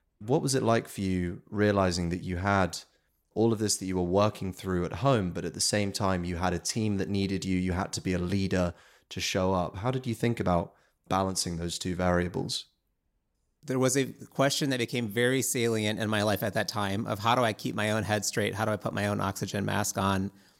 what was it like for you realizing that you had all of this that you were working through at home but at the same time you had a team that needed you you had to be a leader to show up how did you think about balancing those two variables there was a question that became very salient in my life at that time of how do i keep my own head straight how do i put my own oxygen mask on